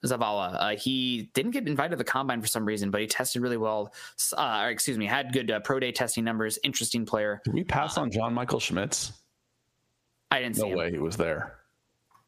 Zavala. Uh, he didn't get invited to the combine for some reason, but he tested really well. Uh, excuse me, had good uh, pro day testing numbers. Interesting player. Did we pass uh, on John Michael Schmitz. I didn't. No see him. way he was there.